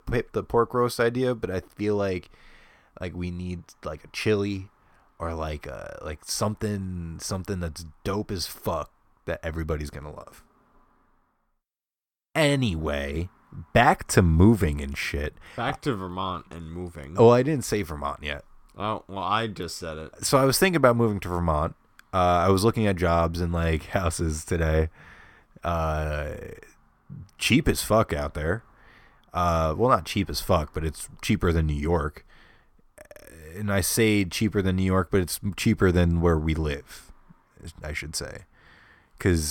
the pork roast idea, but I feel like like we need like a chili or like a like something something that's dope as fuck that everybody's going to love. Anyway, Back to moving and shit. Back to Vermont and moving. Oh, well, I didn't say Vermont yet. Oh, well, I just said it. So I was thinking about moving to Vermont. Uh, I was looking at jobs and like houses today. Uh, cheap as fuck out there. Uh, well, not cheap as fuck, but it's cheaper than New York. And I say cheaper than New York, but it's cheaper than where we live. I should say,